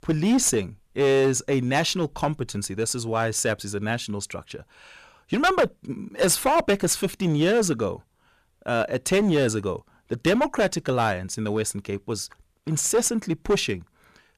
policing is a national competency this is why seps is a national structure you remember as far back as 15 years ago uh, uh, 10 years ago, the Democratic Alliance in the Western Cape was incessantly pushing